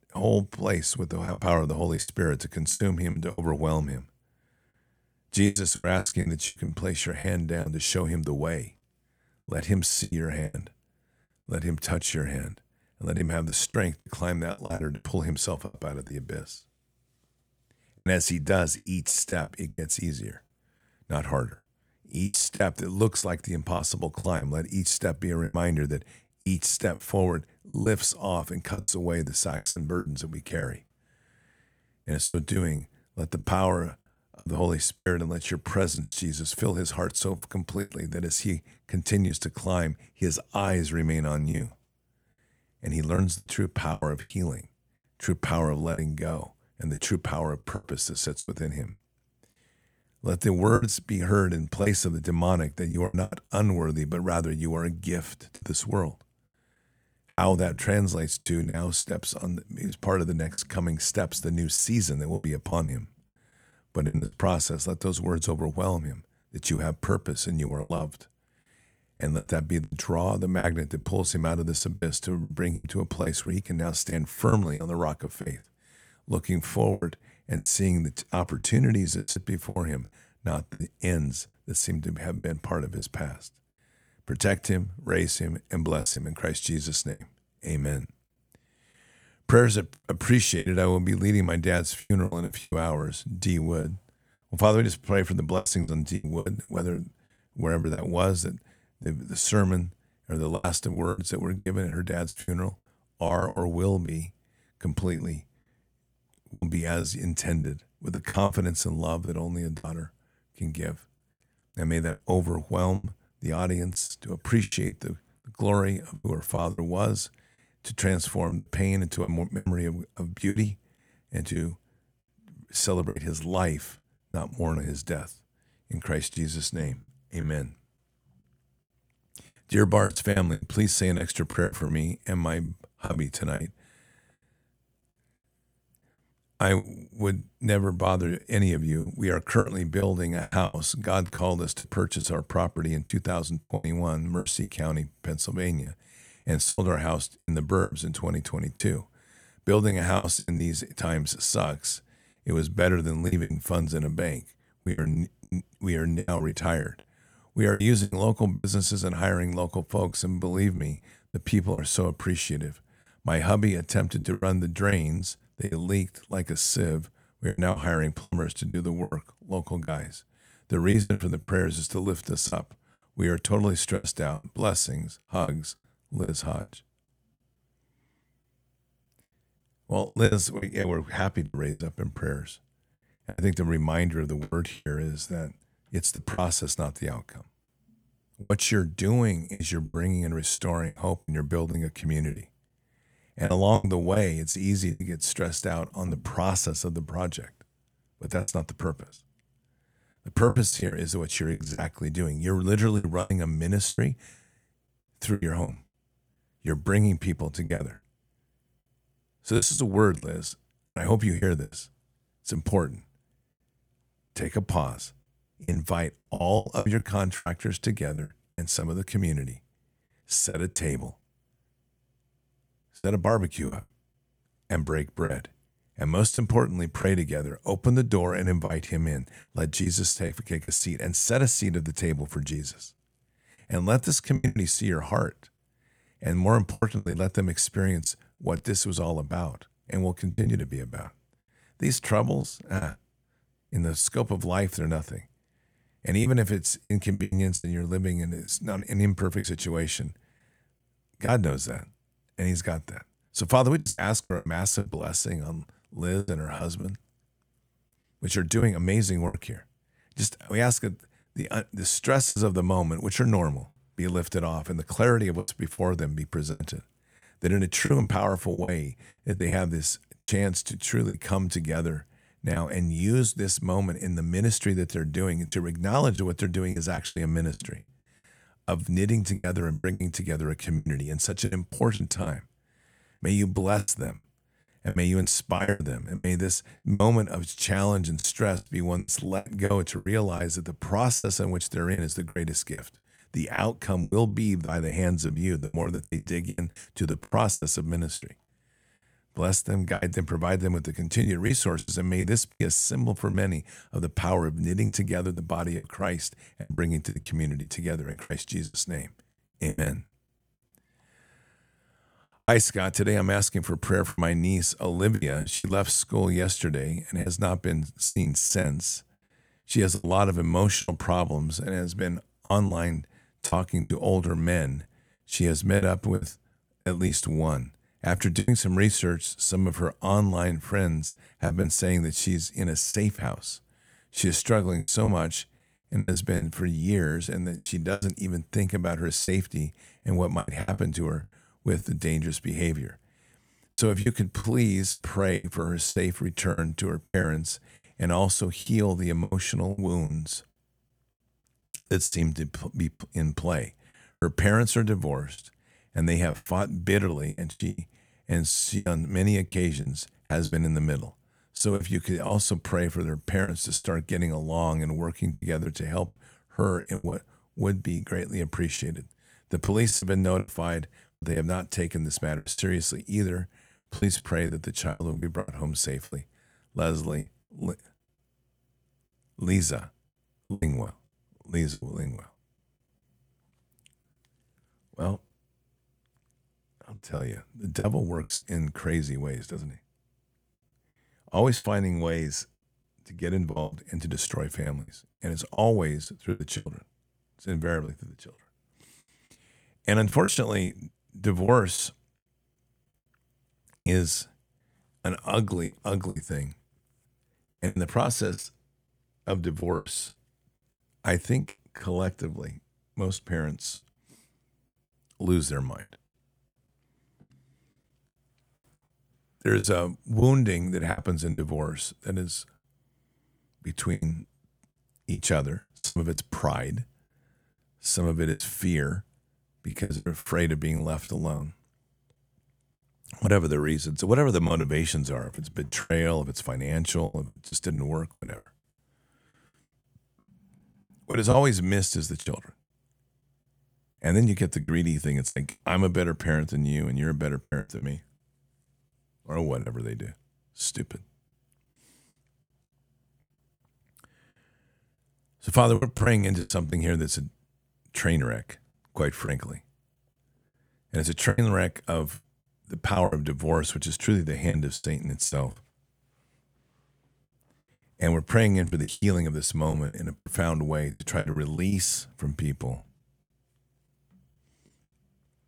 whole place with the power of the holy spirit to consume him to overwhelm him jesus we're asking that you can place your hand down to show him the way let him see your hand let him touch your hand and let him have the strength to climb that ladder to pull himself up out of the abyss and as he does each step it gets easier not harder each step that looks like the impossible climb let each step be a reminder that each step forward lifts off and cuts away the sacks and burdens that we carry. and in so doing, let the power of the holy spirit and let your presence, jesus, fill his heart so completely that as he continues to climb, his eyes remain on you. and he learns the true power of healing, true power of letting go, and the true power of purpose that sits within him. let the words be heard in place of the demonic that you are not unworthy, but rather you are a gift to this world. How that translates to now steps on the, is part of the next coming steps, the new season that will be upon him. But in this process, let those words overwhelm him that you have purpose and you are loved. And let that be the draw, the magnet that pulls him out of this abyss to bring him to a place where he can now stand firmly on the rock of faith, looking forward and seeing the opportunities that sit before him, not the ends that seem to have been part of his past. Protect him, raise him, and bless him in Christ Jesus' name, Amen. Prayers appreciated. I will be leading my dad's funeral in a few hours. D Wood, well, Father, we just pray for the blessings on D Wood, whether wherever that was that the, the sermon or the last words that were given at her dad's funeral are or will be completely will be as intended with the confidence and love that only a daughter can give, and may that overwhelm. The audience to appreciate the glory of who our father was, to transform the pain into a memory of, of beauty, and to celebrate his life, not mourn his death. In Christ Jesus' name. Amen. Dear Bart's family, please say an extra prayer for me and my hubby tonight. I would never bother any of you. We are currently building a house. God called us to purchase our property in 2021, Mercy County, Pennsylvania, and sold our house in the burbs in 2022. Building a house in these times sucks. It was better than leaving funds in a bank. We are we are now retired. We are using local businesses and hiring local folks and believe me, the people are so appreciative. My hubby attempted to run the drains they leaked like a sieve. We are now hiring plumbers to do the work, local guys. The reason for the prayers is to lift us up. We are totally stressed out. Blessings, hugs, Liz Hodge. Well, Liz, we're happy to raise up in prayers. And I think the reminder of the word here is that it's the process, not the outcome. What you're doing is you're bringing and restoring hope and you're building a community. And along the way, it's easy to get stressed out on the process of the project, but that's not the purpose. The purpose here is what you're exactly doing. You're literally running a ministry through your home, you're bringing people together. So, this is a word, Liz, and I hope you hear this. It's important. Take a pause, invite all of your contractors together and some of the community, set a table. Set a barbecue up and break bread. And most importantly, pray together. Open the door and invite him in. Let Jesus take, take a seat and set a seat at the table for Jesus. And let this community see your heart. And more importantly, let them experience what this was all about and will continue to be about. These troubles, uh, ah, in the scope of life, they're nothing. And even if it's inconvenience and you're living in it's not an imperfect situation, God knows that and he's got that so father we just ask for a massive blessing on liz and her husband which are doing amazing work here just we ask that the, uh, the stresses of the moment which are normal be lifted off and the clarity of what's before them be presented that in a true and powerful way that they have this chance to truly come together now and use this moment in the ministry that they're doing and to acknowledge that what they're doing is actually a ministry of knitting together and bringing together a community in such an important time may you bless them and may you inspire them and may this moment of challenge and stress be one that's let go to realize that the process in which they're in is the greatest gift the outcome will be by the hands of you the more that they dig in to the process of ministry Bless them, guide them, provide them with the continued resources, and may this be a symbol for many of the power of knitting together the body of Christ and bringing to the community together in Christ Jesus' name. Amen. Hi, Scott. Today I'm asking for prayer for my niece, Olivia. She left school yesterday and has not been seen since. She has a lot of emotional problems and has been online talking to older men. She has met up with at least one. After doing some research, some of her online friends have been saying that she's in a safe house. She is struggling so much and has been for years, and that she doesn't even think about her safety and what might happen to her with the dangerous behavior. So, if you could please pray for her safe return to her parents and also heal the emotional wounds that seem to be in play. Her parents are divorced and they have fought bitterly, and she, and she, on many occasions, has been in the middle. So, if you could also pray for their parents to start getting along and working together to help her, in what would be greatly appreciated. The police have been notified, but they have not taken this matter seriously either. Please pray that the child will be brought home safely. Leslie L- Lisa Lingwell. Lisa Lingwell. Well. I'll tell you, the devil works in crazy ways, doesn't he? Always finding ways to get involved and to destroy families. And it's always through the children, it's invariably through the children. And unfortunately, divorce is an ugly, ugly thing. And in the process of divorce, I think collectively, most parents lose their mind. there's a wounding that happens in divorce that is between each other. some of it's pride. some of it is fear because they're afraid of being left alone. whatever the reasons, so whatever the motivations are, if it's betrayal, if it's financial, if it just didn't work, whatever. what is always missed is the children. and then you get the greedy thing. it's like, i'm a better parent than you and you're a better parent than me. Or whatever they do. Stupid. So, Father, we're praying into something here that's a train wreck, quite frankly. And it's a train wreck of the power of divorce, which is truly the hand of Satan itself. And we're praying in for the healing of this moment in a profound way to try to release from people.